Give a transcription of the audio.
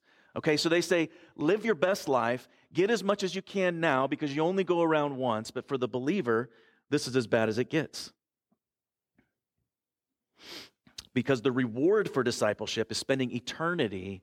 Okay, so they say, live your best life, get as much as you can now because you only go around once, but for the believer, this is as bad as it gets. Because the reward for discipleship is spending eternity